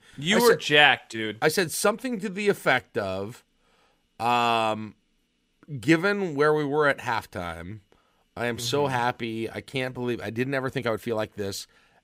You I were said, jacked, dude. I said something to the effect of, um given where we were at halftime i am mm-hmm. so happy i can't believe i didn't ever think i would feel like this